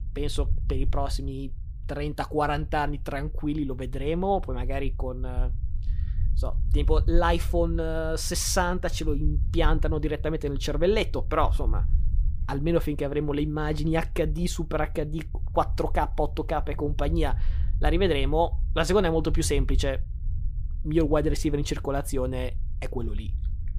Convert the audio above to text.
penso per i prossimi 30 40 anni tranquilli lo vedremo poi magari con so, tipo, l'iPhone 60 ce lo impiantano direttamente nel cervelletto però insomma almeno finché avremo le immagini HD Super HD 4K 8K e compagnia. La rivedremo, la seconda è molto più semplice. Il mio wide receiver in circolazione è quello lì.